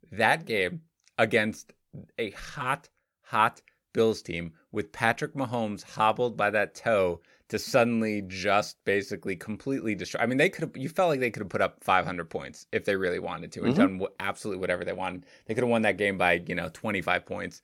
that game against a hot hot Bills team with Patrick Mahomes hobbled by that toe, to suddenly just basically completely destroy. I mean, they could. Have, you felt like they could have put up 500 points if they really wanted to, and mm-hmm. done absolutely whatever they wanted. They could have won that game by you know 25 points. If